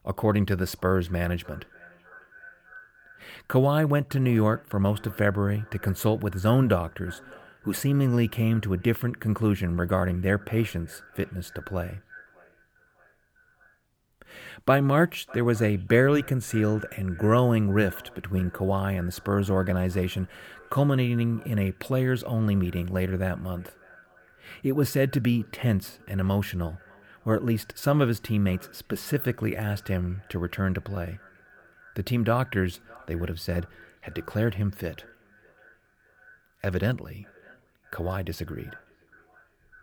according to the Spurs management. Kawhi went to New York for most of February to consult with his own doctors. Who seemingly came to a different conclusion regarding their patients' fitness to play. By March, there was a barely concealed and growing rift between Kawhi and the Spurs organization, culminating in a players only meeting later that month. It was said to be tense and emotional, where at least some of his teammates specifically asked him to return to play. The team doctors, they would have said, had declared him fit. Evidently, Kawhi disagreed.